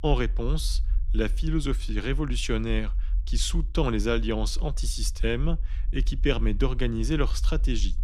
En réponse, la philosophie révolutionnaire qui sous-tend les alliances anti systèmes et qui permet d'organiser leur stratégie.